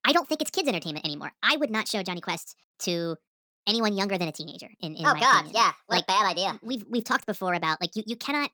I don't think it's kids' entertainment anymore. I would not show Johnny Quest to anyone younger than a teenager in, in oh my God, opinion. yeah, What like, a bad idea we've we've talked before about like you you cannot